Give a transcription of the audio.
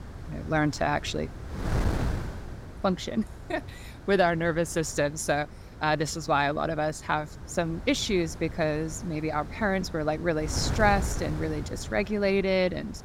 know learn to actually function with our nervous system so uh, this is why a lot of us have some issues because maybe our parents were like really stressed and really dysregulated and